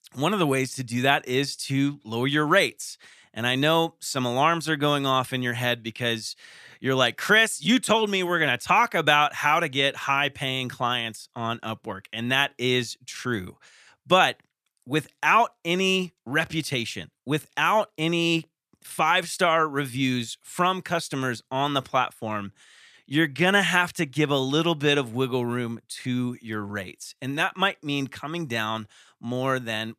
one of the ways to do that is to lower your rates. And I know some alarms are going off in your head because you're like, Chris, you told me we're going to talk about how to get high paying clients on Upwork. And that is true. But without any reputation, without any five star reviews from customers on the platform, you're gonna have to give a little bit of wiggle room to your rates. And that might mean coming down more than